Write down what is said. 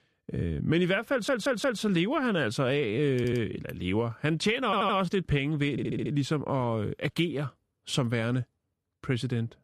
men i hvert fald så lever han altså af, øh, eller lever. Han tjener også lidt penge ved ligesom at agere som værende president